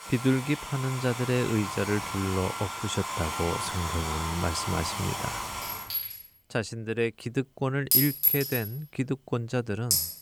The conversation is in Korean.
비둘기 파는 자들의 의자를 둘러 엎으셨다고 성경은 말씀하십니다. 자신들의 기득권을 잃게 된 기득권자들은